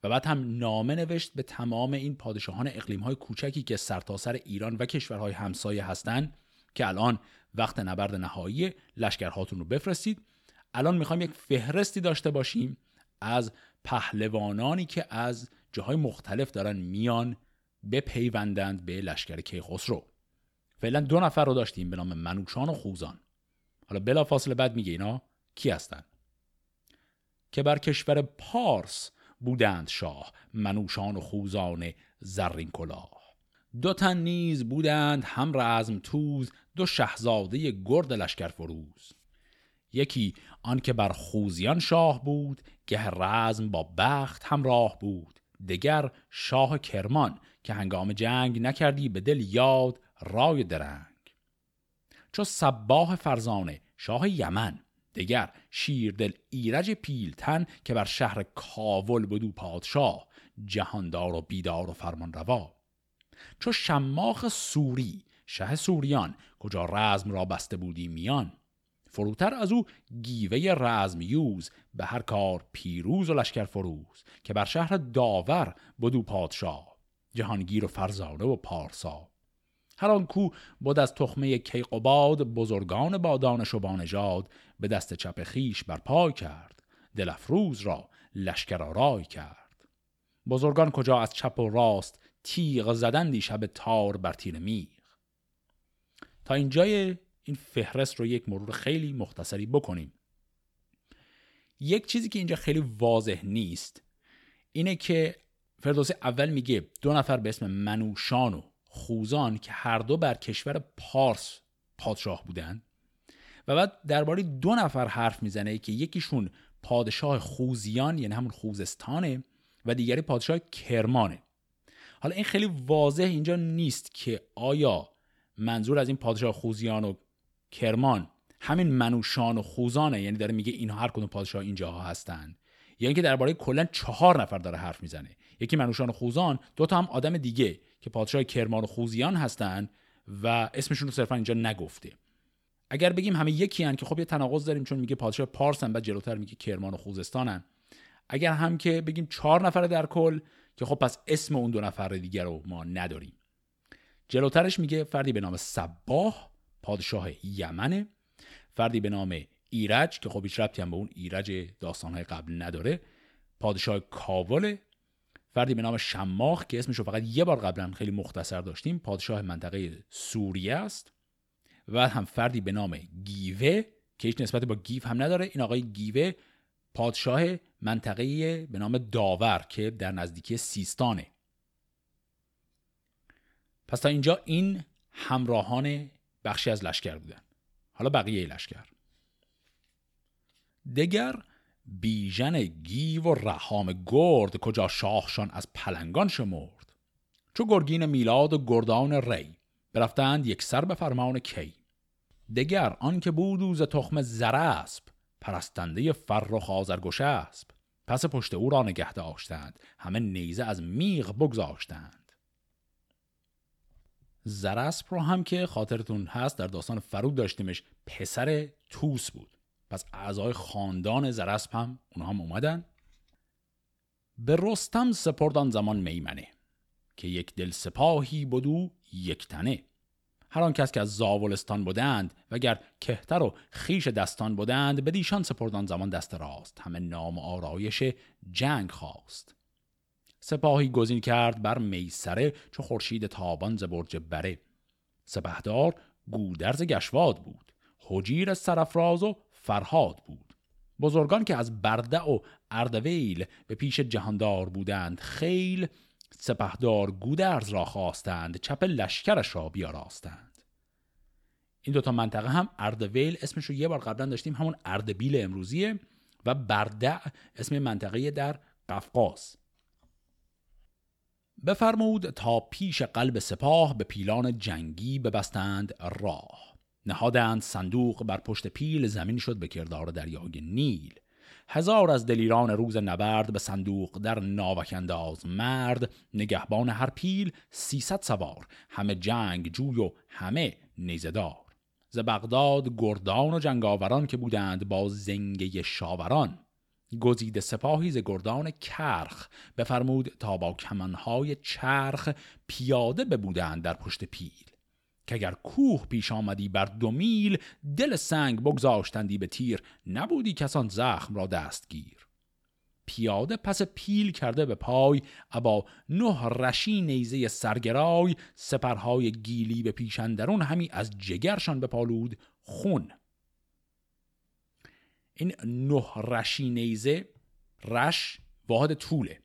و بعد هم نامه نوشت به تمام این پادشاهان اقلیم های کوچکی که سرتاسر سر ایران و کشورهای همسایه هستند که الان وقت نبرد نهایی لشکرهاتون رو بفرستید الان میخوایم یک فهرستی داشته باشیم از پهلوانانی که از جاهای مختلف دارن میان به پیوندند به لشکر کیخسرو فعلا دو نفر رو داشتیم به نام منوشان و خوزان حالا بلا فاصله بعد میگه اینا کی هستند که بر کشور پارس بودند شاه منوشان و خوزان زرین کلا دو تن نیز بودند هم رزم توز دو شهزاده گرد لشکر فروز یکی آنکه بر خوزیان شاه بود گه رزم با بخت همراه بود دگر شاه کرمان که هنگام جنگ نکردی به دل یاد رای درنگ چو سباه فرزانه شاه یمن دگر شیردل ایرج پیلتن که بر شهر کاول بدو پادشاه جهاندار و بیدار و فرمانروا چو شماخ سوری شهر سوریان کجا رزم را بسته بودی میان فروتر از او گیوه رزم به هر کار پیروز و لشکر فروز که بر شهر داور بدو پادشاه جهانگیر و فرزانه و پارسا هر آن کو بود از تخمه کیقباد بزرگان با دانش و با به دست چپ خیش بر پای کرد دل را لشکر آرای کرد بزرگان کجا از چپ و راست تیغ زدندی شب تار بر تیر می تا اینجای این فهرست رو یک مرور خیلی مختصری بکنیم یک چیزی که اینجا خیلی واضح نیست اینه که فردوسی اول میگه دو نفر به اسم منوشان و خوزان که هر دو بر کشور پارس پادشاه بودن و بعد درباره دو نفر حرف میزنه که یکیشون پادشاه خوزیان یعنی همون خوزستانه و دیگری پادشاه کرمانه حالا این خیلی واضح اینجا نیست که آیا منظور از این پادشاه خوزیان و کرمان همین منوشان و خوزانه یعنی داره میگه اینها هر کدوم پادشاه ها هستن یا یعنی اینکه درباره کلا چهار نفر داره حرف میزنه یکی منوشان و خوزان دو تا هم آدم دیگه که پادشاه کرمان و خوزیان هستن و اسمشون رو صرفا اینجا نگفته اگر بگیم همه یکی ان که خب یه تناقض داریم چون میگه پادشاه پارس هم بعد جلوتر میگه کرمان و خوزستان هن. اگر هم که بگیم چهار نفر در کل که خب پس اسم اون دو نفر دیگه رو ما نداریم جلوترش میگه فردی به نام سباه پادشاه یمنه فردی به نام ایرج که خب هیچ ربطی هم به اون ایرج داستانهای قبل نداره پادشاه کاوله فردی به نام شماخ که اسمش رو فقط یه بار قبلا خیلی مختصر داشتیم پادشاه منطقه سوریه است و هم فردی به نام گیوه که هیچ نسبت با گیف هم نداره این آقای گیوه پادشاه منطقه به نام داور که در نزدیکی سیستانه پس تا اینجا این همراهان بخشی از لشکر بودن حالا بقیه لشکر دگر بیژن گی و رحام گرد کجا شاهشان از پلنگان شمرد چو گرگین میلاد و گردان ری برفتند یک سر به فرمان کی دگر آنکه بود و تخم زر پرستنده فر و پس پشت او را نگه داشتند همه نیزه از میغ بگذاشتند زرسپ رو هم که خاطرتون هست در داستان فرود داشتیمش پسر توس بود پس اعضای خاندان زرسپ هم اونها هم اومدن به رستم سپردان زمان میمنه که یک دل سپاهی بدو یک تنه هران کس که از زاولستان بودند وگر کهتر و خیش دستان بودند بدیشان سپردان زمان دست راست همه نام آرایش جنگ خواست سپاهی گزین کرد بر میسره چو خورشید تابان زبرج بره سپهدار گودرز گشواد بود حجیر سرفراز و فرهاد بود بزرگان که از برده و اردویل به پیش جهاندار بودند خیل سپهدار گودرز را خواستند چپ لشکرش را بیاراستند این دو تا منطقه هم اردویل اسمشو یه بار قبلا داشتیم همون اردبیل امروزیه و بردع اسم منطقه در قفقاز بفرمود تا پیش قلب سپاه به پیلان جنگی ببستند راه نهادند صندوق بر پشت پیل زمین شد به کردار دریای نیل هزار از دلیران روز نبرد به صندوق در ناوکنداز مرد نگهبان هر پیل 300 سوار همه جنگ جوی و همه نیزدار ز بغداد گردان و جنگاوران که بودند با زنگی شاوران گزیده سپاهی ز گردان کرخ بفرمود تا با کمانهای چرخ پیاده ببودند در پشت پیل که اگر کوه پیش آمدی بر دو میل دل سنگ بگذاشتندی به تیر نبودی کسان زخم را دست گیر پیاده پس پیل کرده به پای ابا نه رشی نیزه سرگرای سپرهای گیلی به پیشندرون همی از جگرشان به پالود خون این نه رشی نیزه رش واحد طوله